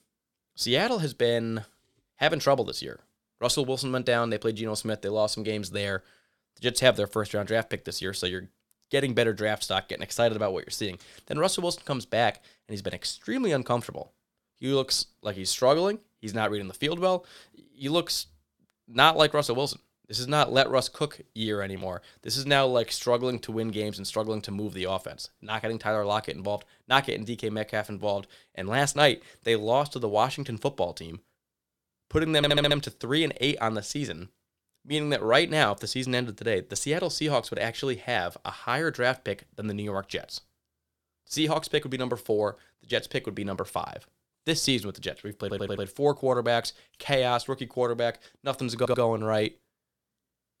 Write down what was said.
Seattle has been having trouble this year. Russell Wilson went down. They played Geno Smith. They lost some games there. They just have their first round draft pick this year. So you're getting better draft stock, getting excited about what you're seeing. Then Russell Wilson comes back and he's been extremely uncomfortable. He looks like he's struggling. He's not reading the field well. He looks not like Russell Wilson this is not let russ cook year anymore this is now like struggling to win games and struggling to move the offense not getting tyler lockett involved not getting dk metcalf involved and last night they lost to the washington football team putting them to three and eight on the season meaning that right now if the season ended today the seattle seahawks would actually have a higher draft pick than the new york jets seahawks pick would be number four the jets pick would be number five this season with the jets we've played four quarterbacks chaos rookie quarterback nothing's going right